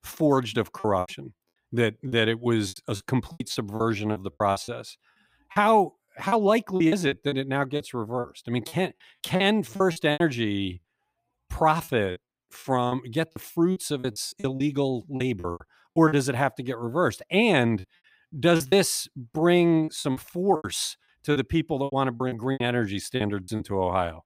forged of corruption that that it was a complete subversion of the process how how likely is it that it now gets reversed i mean can can first energy profit from get the fruits of its illegal labor or does it have to get reversed and does this bring some force to the people that want to bring green energy standards into ohio